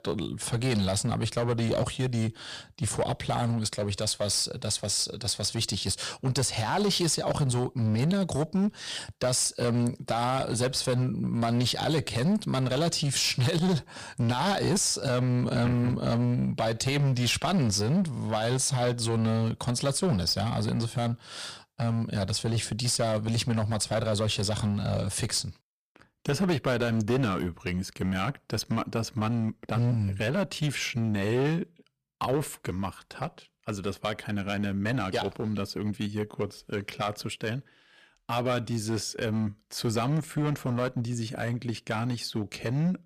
vergehen lassen aber ich glaube die auch hier die, die Vorabplanung ist glaube ich das was das was das was wichtig ist. Und das Herrliche ist ja auch in so Männergruppen, dass ähm, da, selbst wenn man nicht alle kennt, man relativ schnell nah ist ähm, mhm. ähm, bei Themen, die spannend sind, weil es halt so eine Konstellation ist. Ja? Also insofern, ähm, ja, das will ich für dieses Jahr, will ich mir nochmal zwei, drei solche Sachen äh, fixen. Das habe ich bei deinem Dinner übrigens gemerkt, dass man, dass man dann mhm. relativ schnell aufgemacht hat also das war keine reine männergruppe ja. um das irgendwie hier kurz äh, klarzustellen aber dieses ähm, zusammenführen von leuten die sich eigentlich gar nicht so kennen